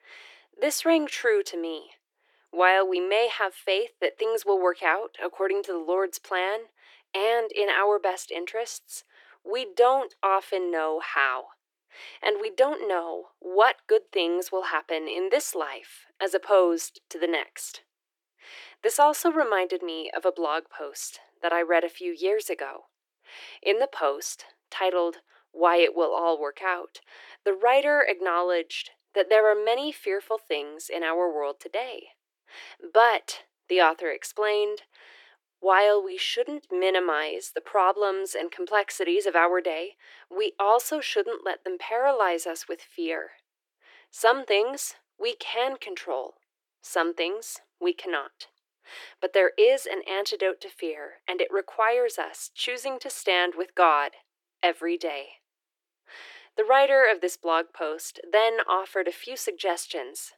This rang true to me. While we may have faith that things will work out according to the Lord's plan and in our best interests, we don't often know how, and we don't know what good things will happen in this life as opposed to the next. This also reminded me of a blog post that I read a few years ago. In the post, titled why it will all work out, the writer acknowledged that there are many fearful things in our world today. But, the author explained, while we shouldn't minimize the problems and complexities of our day, we also shouldn't let them paralyze us with fear. Some things we can control, some things we cannot. But there is an antidote to fear, and it requires us choosing to stand with God every day. The writer of this blog post then offered a few suggestions